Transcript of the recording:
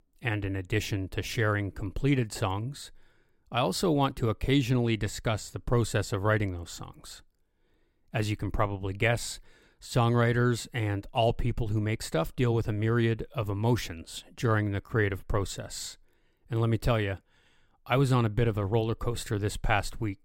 And in addition to sharing completed songs, I also want to occasionally discuss the process of writing those songs. As you can probably guess, songwriters and all people who make stuff deal with a myriad of emotions during the creative process. And let me tell you, I was on a bit of a roller coaster this past